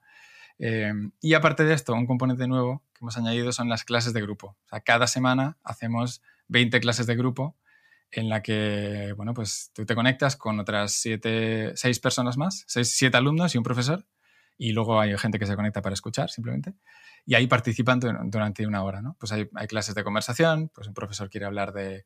Eh, y aparte de esto, un componente nuevo que hemos añadido son las clases de grupo. O sea, cada semana hacemos 20 clases de grupo en la que bueno, pues, tú te conectas con otras 6 personas más, 7 alumnos y un profesor. Y luego hay gente que se conecta para escuchar simplemente. Y ahí participan durante una hora, ¿no? Pues hay, hay clases de conversación, pues un profesor quiere hablar del